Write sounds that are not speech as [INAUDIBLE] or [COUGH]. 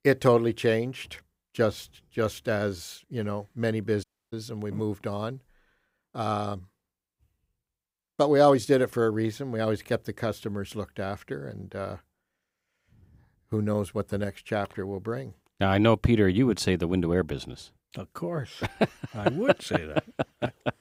it totally changed just just as you know many businesses and we mm-hmm. moved on uh, but we always did it for a reason we always kept the customers looked after and uh, who knows what the next chapter will bring now I know Peter you would say the window air business. Of course, [LAUGHS] I would say that.